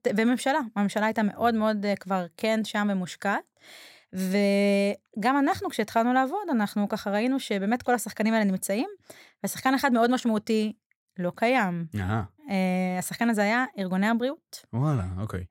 וממשלה, הממשלה הייתה מאוד מאוד כבר כן שם ומושקעת, וגם אנחנו כשהתחלנו לעבוד, אנחנו ככה ראינו שבאמת כל השחקנים האלה נמצאים, ושחקן אחד מאוד משמעותי, לא קיים. אה. Uh, השחקן הזה היה ארגוני הבריאות. וואלה, אוקיי.